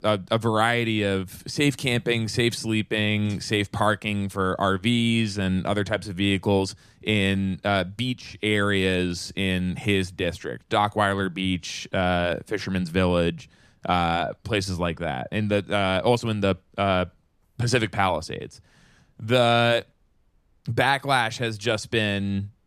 a, a variety of safe camping safe sleeping safe parking for rvs and other types of vehicles in uh, beach areas in his district, Dockweiler Beach, uh, Fisherman's Village, uh, places like that, and uh, also in the uh, Pacific Palisades. The backlash has just been